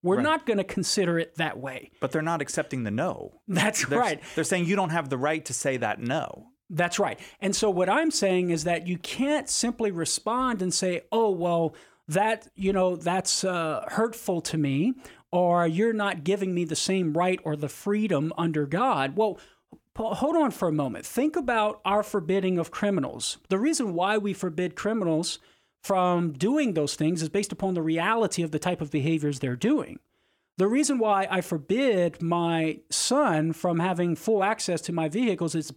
We're right. not gonna consider it that way. But they're not accepting the no. That's they're, right. They're saying you don't have the right to say that no. That's right. And so what I'm saying is that you can't simply respond and say, "Oh, well, that you know, that's uh, hurtful to me, or you're not giving me the same right or the freedom under God." Well, hold on for a moment. Think about our forbidding of criminals. The reason why we forbid criminals from doing those things is based upon the reality of the type of behaviors they're doing. The reason why I forbid my son from having full access to my vehicles is